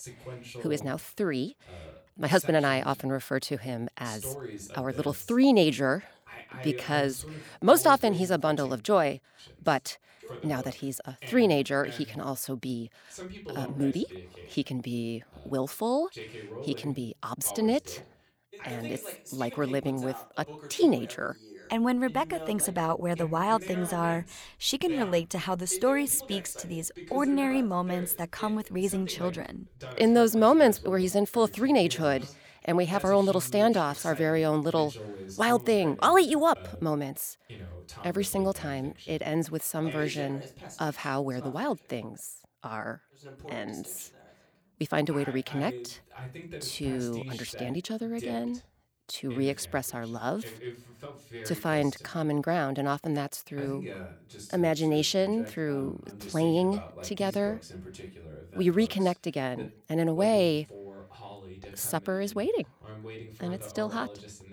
who is now 3. My husband and I often refer to him as our little 3-nager because most often he's a bundle of joy, but now that he's a 3-nager he can also be uh, moody. He can be Willful, he can be obstinate, and it's like we're living with a teenager. And when Rebecca thinks about where the wild things are, she can relate to how the story speaks to these ordinary moments that come with raising children. In those moments where he's in full teenage hood and we have our own little standoffs, our very own little wild thing, I'll eat you up moments, every single time it ends with some version of how where the wild things are ends. We find a way to reconnect, to understand each other again, to re express our love, to find common ground. And often that's through imagination, through playing together. We reconnect again. And in a way, supper is waiting and it's still hot.